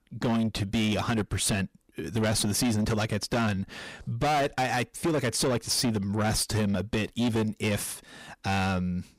going to be 100% the rest of the season until that gets done, but I, I feel like I'd still like to see them rest him a bit, even if um,